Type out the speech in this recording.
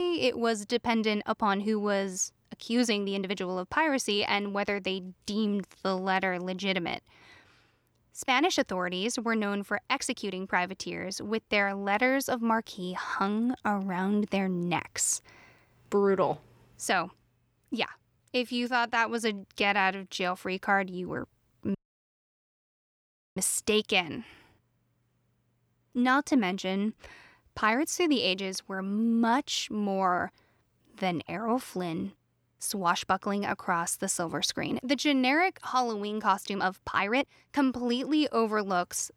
it was dependent upon who was accusing the individual of piracy and whether they deemed the letter legitimate. Spanish authorities were known for executing privateers with their letters of marque hung around their necks. Brutal. So, yeah, if you thought that was a get out of jail free card, you were mistaken. Not to mention, pirates through the ages were much more than Errol Flynn, swashbuckling across the silver screen, the generic Halloween costume of pirate completely overlooks